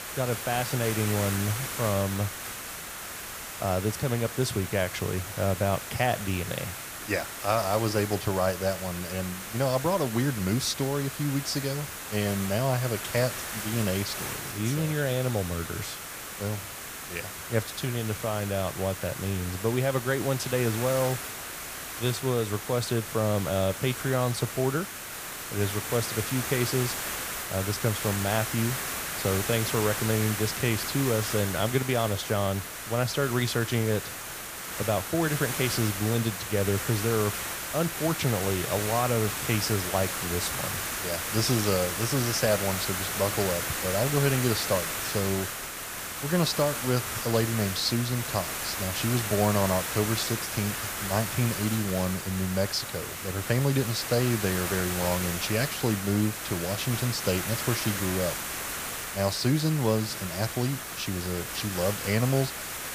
Got a fascinating one from uh, that's coming up this week, actually, about cat DNA. Yeah, I, I was able to write that one. And, you know, I brought a weird moose story a few weeks ago, and now I have a cat DNA story. It's you a, and your animal murders. Well, yeah. You have to tune in to find out what that means. But we have a great one today as well. This was requested from a Patreon supporter that has requested a few cases. Uh, this comes from Matthew. So thanks for recommending this case to us. And I'm going to be honest, John. When I started researching it, about four different cases blended together because there are unfortunately a lot of cases like this one yeah this is a this is a sad one so just buckle up but i'll go ahead and get us started so we're going to start with a lady named susan cox now she was born on october 16th 1981 in new mexico but her family didn't stay there very long and she actually moved to washington state and that's where she grew up now susan was an athlete she was a she loved animals